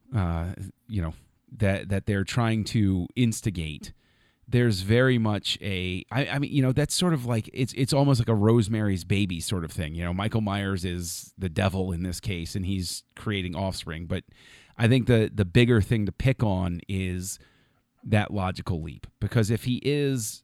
uh you know that that they're trying to instigate. There's very much a I, I mean, you know that's sort of like it's it's almost like a Rosemary's baby sort of thing. you know, Michael Myers is the devil in this case, and he's creating offspring. But I think the the bigger thing to pick on is that logical leap. because if he is